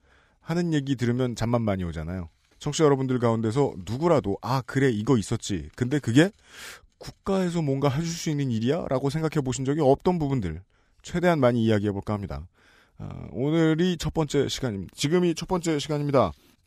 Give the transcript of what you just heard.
하는 얘기 들으면 잠만 많이 오잖아요. 청취자 여러분들 가운데서 누구라도 아 그래 이거 있었지 근데 그게 국가에서 뭔가 해줄 수 있는 일이야? 라고 생각해보신 적이 없던 부분들 최대한 많이 이야기해볼까 합니다. 어, 오늘이 첫 번째 시간입니다. 지금이 첫 번째 시간입니다.